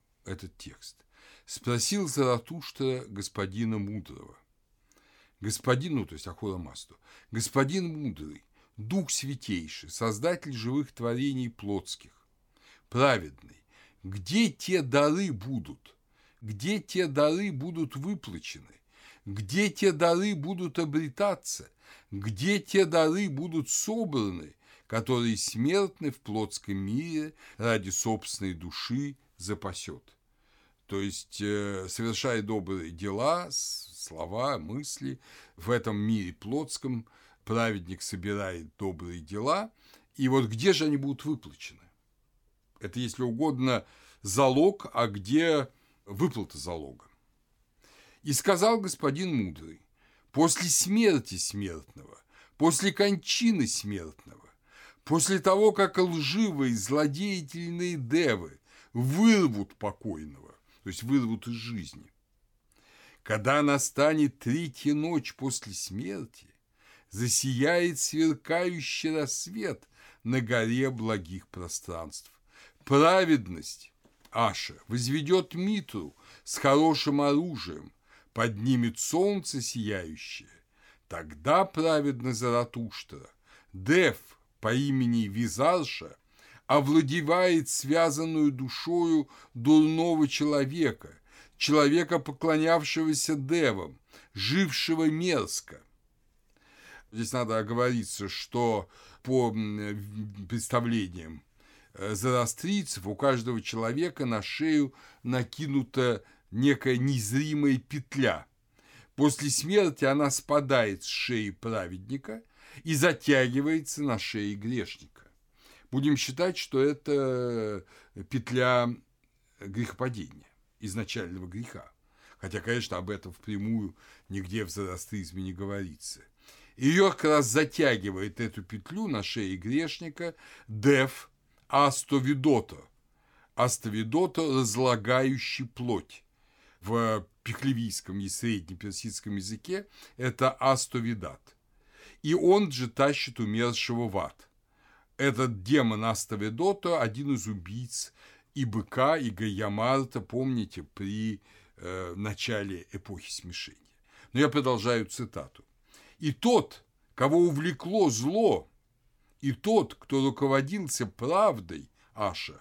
этот текст. Спросил Заратушта господина Мудрого. Господин, ну, то есть Ахола Масту. Господин Мудрый, Дух Святейший, Создатель живых творений плотских, Праведный, где те дары будут? Где те дары будут выплачены? где те дары будут обретаться, где те дары будут собраны, которые смертны в плотском мире ради собственной души запасет. То есть, совершая добрые дела, слова, мысли, в этом мире плотском праведник собирает добрые дела, и вот где же они будут выплачены? Это, если угодно, залог, а где выплата залога? И сказал господин мудрый, после смерти смертного, после кончины смертного, После того, как лживые, злодеятельные девы вырвут покойного, то есть вырвут из жизни, когда настанет третья ночь после смерти, засияет сверкающий рассвет на горе благих пространств. Праведность Аша возведет Митру с хорошим оружием, поднимет солнце сияющее, тогда праведно Заратуштра, Дев по имени Визарша, овладевает связанную душою дурного человека, человека, поклонявшегося девам, жившего мерзко. Здесь надо оговориться, что по представлениям зарастрицев у каждого человека на шею накинута некая незримая петля. После смерти она спадает с шеи праведника и затягивается на шее грешника. Будем считать, что это петля грехопадения, изначального греха. Хотя, конечно, об этом впрямую нигде в зороастризме не говорится. Ее как раз затягивает эту петлю на шее грешника Деф Астовидота. Астовидота, разлагающий плоть в Пехлевийском и среднеперсидском языке – это Астовидат. И он же тащит умершего в ад. Этот демон Астовидота – один из убийц и быка, и Гайамарта, помните, при э, начале эпохи смешения. Но я продолжаю цитату. «И тот, кого увлекло зло, и тот, кто руководился правдой Аша,